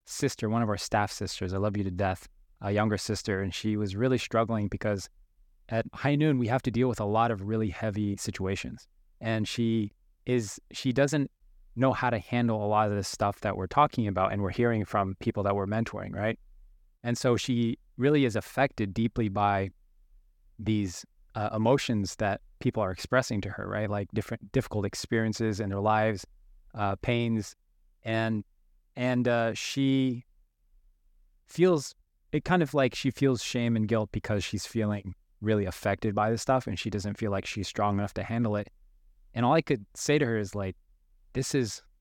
sister one of our staff sisters I love you to death a younger sister and she was really struggling because at high noon we have to deal with a lot of really heavy situations and she is she doesn't know how to handle a lot of this stuff that we're talking about and we're hearing from people that we're mentoring right and so she really is affected deeply by these uh, emotions that people are expressing to her, right? Like different difficult experiences in their lives, uh, pains. and, and uh, she feels it kind of like she feels shame and guilt because she's feeling really affected by this stuff and she doesn't feel like she's strong enough to handle it. And all I could say to her is like, this is